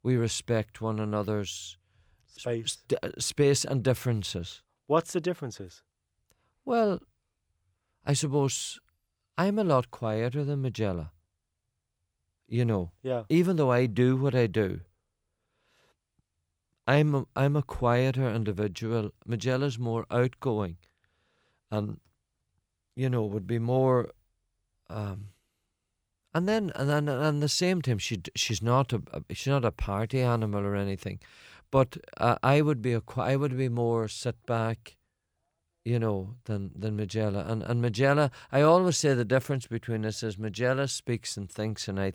we respect one another's space, sp- st- space and differences. What's the differences? Well, I suppose I'm a lot quieter than Magella. You know, yeah. Even though I do what I do, I'm a, I'm a quieter individual. Magella's more outgoing, and you know would be more. Um, and then and then at the same time, she she's not a she's not a party animal or anything but uh, I would be a, I would be more sit back you know than than magella and and magella I always say the difference between us is magella speaks and thinks and I